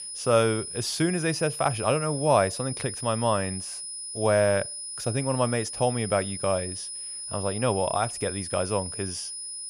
So as soon as they said fashion, I don't know why something clicked to my mind. Where because I think one of my mates told me about you guys. I was like, you know what? I have to get these guys on because